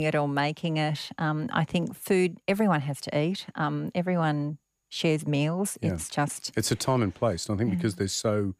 it or making it. Um, I think food, everyone has to eat. Um, everyone shares meals. Yeah. It's just. It's a time and place. And I think yeah. because there's so, uh,